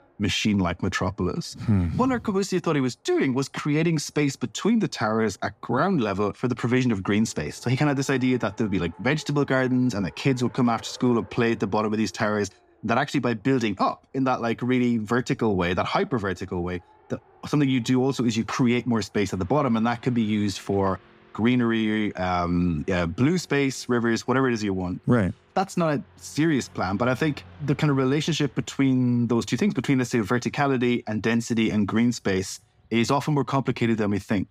Machine like metropolis. Hmm. What Arkabusi thought he was doing was creating space between the towers at ground level for the provision of green space. So he kind of had this idea that there'd be like vegetable gardens and the kids would come after school and play at the bottom of these towers. That actually, by building up in that like really vertical way, that hyper vertical way, that something you do also is you create more space at the bottom and that can be used for greenery um yeah, blue space rivers whatever it is you want right that's not a serious plan but i think the kind of relationship between those two things between let's say verticality and density and green space is often more complicated than we think